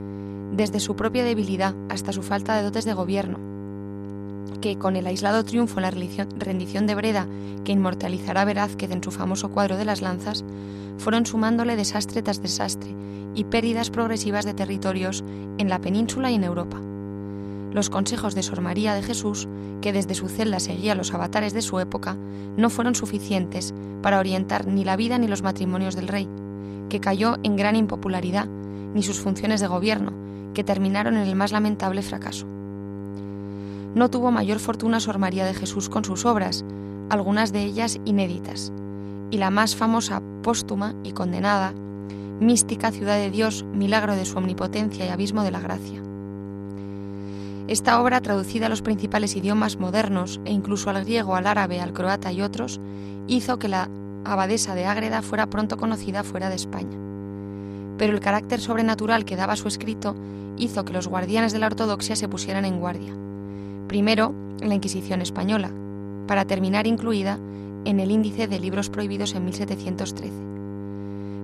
desde su propia debilidad hasta su falta de dotes de gobierno, que con el aislado triunfo en la rendición de breda que inmortalizará a Verázquez en su famoso cuadro de las lanzas, fueron sumándole desastre tras desastre y pérdidas progresivas de territorios en la península y en Europa. Los consejos de Sor María de Jesús, que desde su celda seguía los avatares de su época, no fueron suficientes para orientar ni la vida ni los matrimonios del rey, que cayó en gran impopularidad, ni sus funciones de gobierno, que terminaron en el más lamentable fracaso. No tuvo mayor fortuna Sor María de Jesús con sus obras, algunas de ellas inéditas, y la más famosa, póstuma y condenada, Mística, Ciudad de Dios, Milagro de su Omnipotencia y Abismo de la Gracia. Esta obra, traducida a los principales idiomas modernos e incluso al griego, al árabe, al croata y otros, hizo que la abadesa de Ágreda fuera pronto conocida fuera de España. Pero el carácter sobrenatural que daba su escrito Hizo que los guardianes de la ortodoxia se pusieran en guardia. Primero, la Inquisición española, para terminar incluida en el índice de libros prohibidos en 1713.